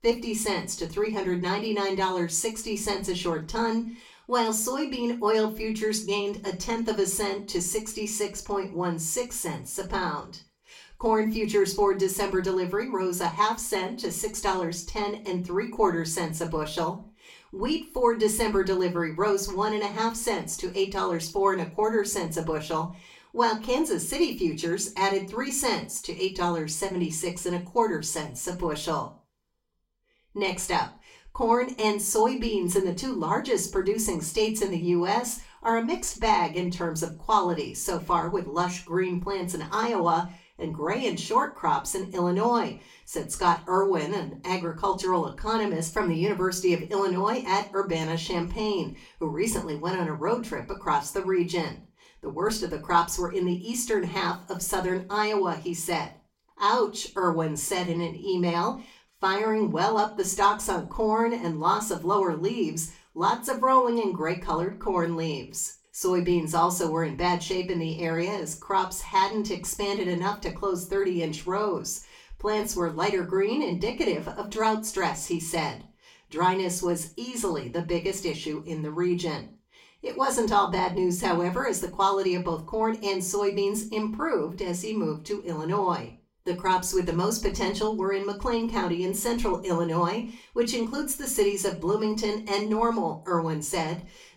$3.50 to $399.60 a short ton while soybean oil futures gained a tenth of a cent to 66.16 cents a pound Corn futures for December delivery rose a half cent to six dollars ten and three quarters cents a bushel. Wheat for December delivery rose one and a half cents to eight dollars four and a quarter cents a bushel, while Kansas City futures added three cents to eight dollars seventy six and a quarter cents a bushel. Next up, corn and soybeans in the two largest producing states in the U.S. are a mixed bag in terms of quality so far, with lush green plants in Iowa and gray and short crops in Illinois, said Scott Irwin, an agricultural economist from the University of Illinois at Urbana Champaign, who recently went on a road trip across the region. The worst of the crops were in the eastern half of southern Iowa, he said. Ouch, Irwin said in an email firing well up the stalks on corn and loss of lower leaves lots of rolling and gray colored corn leaves soybeans also were in bad shape in the area as crops hadn't expanded enough to close thirty inch rows plants were lighter green indicative of drought stress he said. dryness was easily the biggest issue in the region it wasn't all bad news however as the quality of both corn and soybeans improved as he moved to illinois. The crops with the most potential were in McLean County in central Illinois, which includes the cities of Bloomington and Normal, Irwin said.